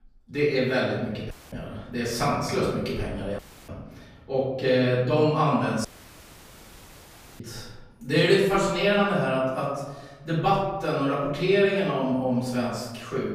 Det är väldigt mycket pengar. Det är sanslöst mycket pengar egentligen. Och eh, de används effektivt. Det är ju lite fascinerande här att, att debatten och rapporteringen om, om svensk